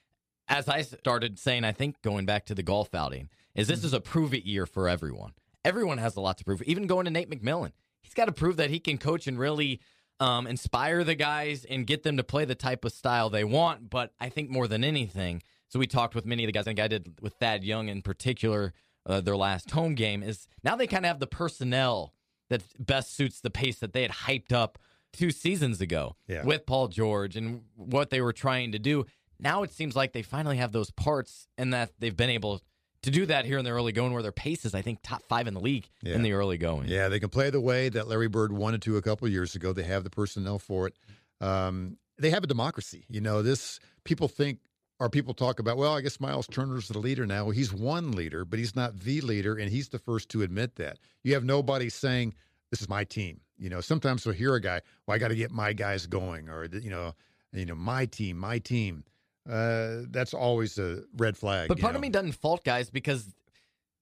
as i started saying i think going back to the golf outing is this mm-hmm. is a prove it year for everyone everyone has a lot to prove even going to nate mcmillan he's got to prove that he can coach and really um, inspire the guys and get them to play the type of style they want but i think more than anything so we talked with many of the guys i think i did with thad young in particular uh, their last home game is now they kind of have the personnel that best suits the pace that they had hyped up two seasons ago yeah. with Paul George and what they were trying to do. Now it seems like they finally have those parts and that they've been able to do that here in the early going where their pace is, I think, top five in the league yeah. in the early going. Yeah, they can play the way that Larry Bird wanted to a couple of years ago. They have the personnel for it. Um, they have a democracy. You know, this people think. Are people talk about? Well, I guess Miles Turner's the leader now. He's one leader, but he's not the leader, and he's the first to admit that. You have nobody saying, "This is my team." You know, sometimes we we'll hear a guy, "Well, I got to get my guys going," or you know, you know, my team, my team. Uh, that's always a red flag. But part you know? of me doesn't fault guys because